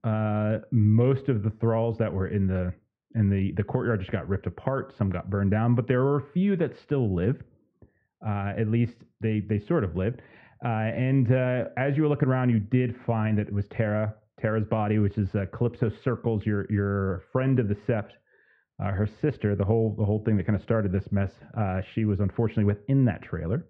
uh, most of the thralls that were in the in the the courtyard just got ripped apart. Some got burned down, but there were a few that still lived. Uh, at least they they sort of lived. Uh, and uh, as you were looking around, you did find that it was Tara Tara's body, which is uh, Calypso circles. Your your friend of the Sept, uh, her sister. The whole the whole thing that kind of started this mess. Uh, she was unfortunately within that trailer.